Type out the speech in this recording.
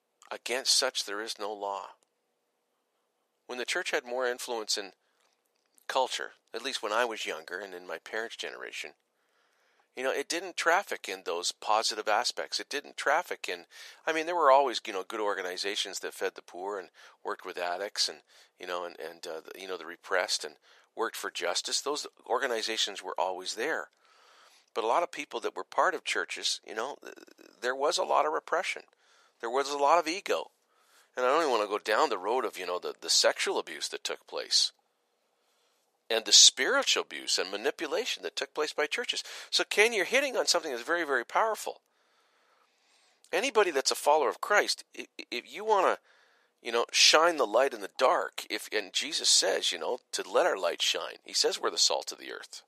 against such there is no law. when the church had more influence in culture, at least when i was younger and in my parents' generation, you know, it didn't traffic in those positive aspects. it didn't traffic in, i mean, there were always, you know, good organizations that fed the poor and worked with addicts and, you know, and, and uh, the, you know, the repressed and worked for justice. those organizations were always there. but a lot of people that were part of churches, you know, there was a lot of repression. There was a lot of ego, and I don't even want to go down the road of you know the, the sexual abuse that took place, and the spiritual abuse and manipulation that took place by churches. So Ken, you're hitting on something that's very very powerful. Anybody that's a follower of Christ, if, if you want to, you know, shine the light in the dark. If, and Jesus says, you know, to let our light shine, He says we're the salt of the earth.